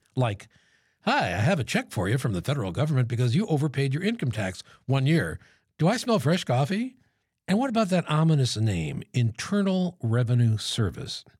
like, Hi, I have a check for you from the federal government because you overpaid your income tax one year. Do I smell fresh coffee? And what about that ominous name internal revenue service